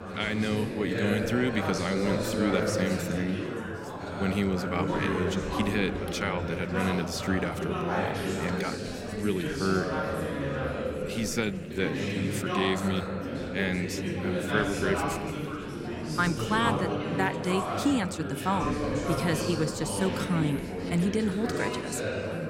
I know what you're going through because I went through that same thing when he was about my age. He'd hit a child that had run into the street after a ball and got really hurt. He said that he forgave me. And I'm forever grateful for that. I'm glad that that day he answered the phone because he was just so kind, and he didn't hold grudges.